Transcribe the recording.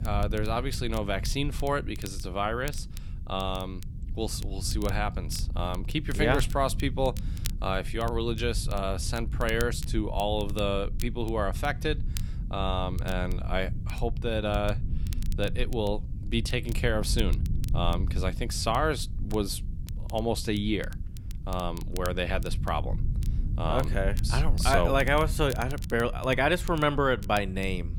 Uh, there's obviously no vaccine for it because it's a virus. Um, we'll, we'll see what happens. Um, keep your fingers yeah. crossed, people. Uh, if you are religious, uh, send prayers to all of the people who are affected. Um, and I hope that uh, that it will be taken care of soon because um, I think SARS was almost a year um, where they had this problem. Um, okay, I don't so, I, like. I was so I don't barely, like. I just remember it by name.